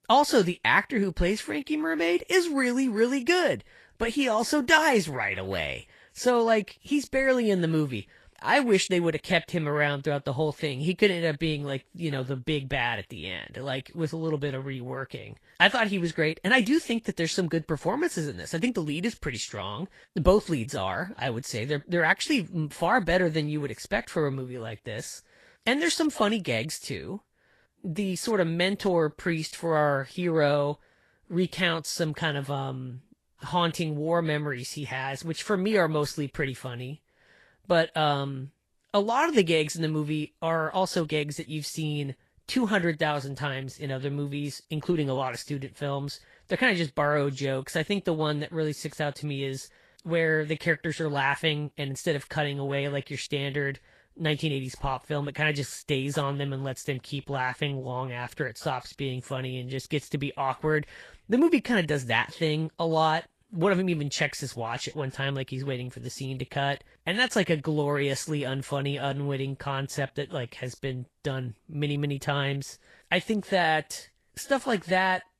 Also, the actor who plays Frankie Mermaid is really, really good, but he also dies right away. So, like, he's barely in the movie. I wish they would have kept him around throughout the whole thing. He could end up being like, you know, the big bad at the end, like with a little bit of reworking. I thought he was great, and I do think that there's some good performances in this. I think the lead is pretty strong. Both leads are, I would say, they're they're actually far better than you would expect for a movie like this. And there's some funny gags too the sort of mentor priest for our hero recounts some kind of um, haunting war memories he has which for me are mostly pretty funny but um, a lot of the gigs in the movie are also gigs that you've seen 200000 times in other movies including a lot of student films they're kind of just borrowed jokes i think the one that really sticks out to me is where the characters are laughing and instead of cutting away like your standard 1980s pop film. It kind of just stays on them and lets them keep laughing long after it stops being funny and just gets to be awkward. The movie kind of does that thing a lot. One of them even checks his watch at one time, like he's waiting for the scene to cut, and that's like a gloriously unfunny, unwitting concept that like has been done many, many times. I think that stuff like that